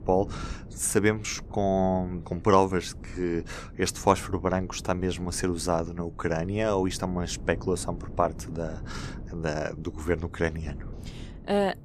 Sabemos com, com provas que este fósforo branco está mesmo a ser usado na Ucrânia ou isto é uma especulação por parte da, da, do governo ucraniano?